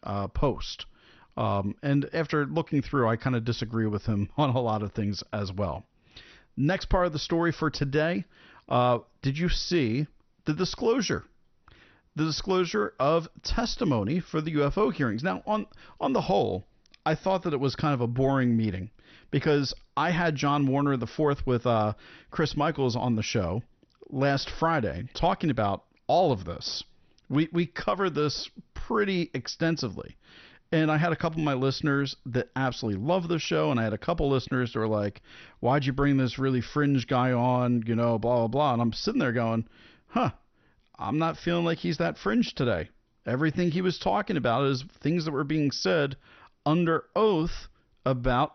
uh posts. Um, and after looking through, I kind of disagree with him on a lot of things as well. Next part of the story for today. Uh, did you see the disclosure, the disclosure of testimony for the UFO hearings? Now, on on the whole, I thought that it was kind of a boring meeting because I had John Warner, the fourth with uh, Chris Michaels on the show last Friday talking about all of this. We, we covered this pretty extensively. And I had a couple of my listeners that absolutely love the show. And I had a couple of listeners that were like, Why'd you bring this really fringe guy on? You know, blah, blah, blah. And I'm sitting there going, Huh, I'm not feeling like he's that fringe today. Everything he was talking about is things that were being said under oath about